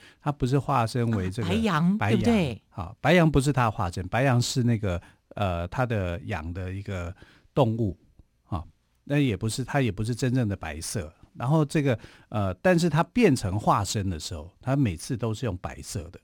，他不是化身为这个白羊，呃、白羊白羊对不对？好、啊，白羊不是他化身，白羊是那个呃他的羊的一个动物啊，那也不是，它也不是真正的白色。然后这个呃，但是他变成化身的时候，他每次都是用白色的